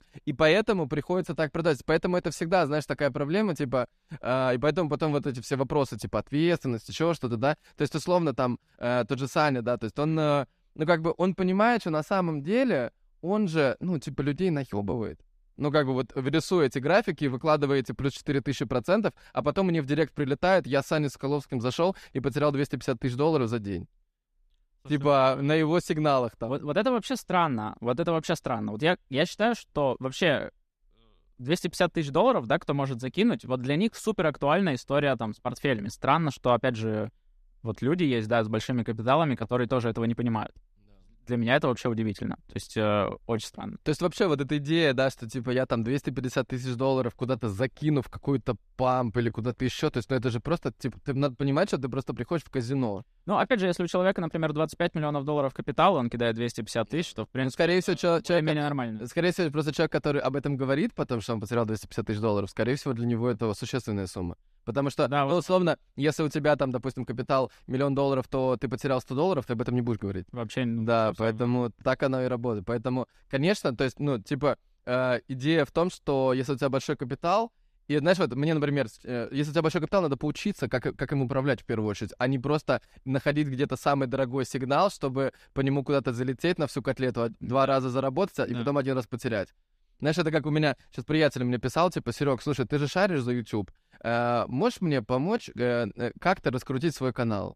и поэтому приходится так продать. Поэтому это всегда, знаешь, такая проблема, типа, э, и поэтому потом вот эти все вопросы, типа ответственность, еще что-то, да. То есть, условно, там э, тот же Саня, да, то есть он э, ну как бы он понимает, что на самом деле он же, ну, типа, людей нахебывает. Ну, как бы вот в рисуете графики, выкладываете плюс тысячи процентов, а потом мне в директ прилетает, я с Саней Скаловским зашел и потерял 250 тысяч долларов за день типа на его сигналах там вот, вот это вообще странно вот это вообще странно вот я я считаю что вообще 250 тысяч долларов да кто может закинуть вот для них супер актуальная история там с портфелями. странно что опять же вот люди есть да с большими капиталами которые тоже этого не понимают да. для меня это вообще удивительно то есть э, очень странно то есть вообще вот эта идея да что типа я там 250 тысяч долларов куда-то закину в какую-то памп или куда-то еще то есть ну это же просто типа ты надо понимать что ты просто приходишь в казино ну, опять же, если у человека, например, 25 миллионов долларов капитала, он кидает 250 тысяч, то в принципе. Скорее это всего, это че- че- менее нормально. Скорее всего, просто человек, который об этом говорит, потому что он потерял 250 тысяч долларов, скорее всего, для него это существенная сумма. Потому что, да, ну, вот... условно, если у тебя там, допустим, капитал миллион долларов, то ты потерял 100 долларов, ты об этом не будешь говорить. Вообще не ну, Да, собственно. поэтому так оно и работает. Поэтому, конечно, то есть, ну, типа, э, идея в том, что если у тебя большой капитал, и знаешь, вот мне, например, если у тебя большой капитал, надо поучиться, как как им управлять в первую очередь. А не просто находить где-то самый дорогой сигнал, чтобы по нему куда-то залететь на всю котлету два раза заработать и да. потом один раз потерять. Знаешь, это как у меня сейчас приятель мне писал, типа Серег, слушай, ты же шаришь за YouTube, можешь мне помочь как-то раскрутить свой канал?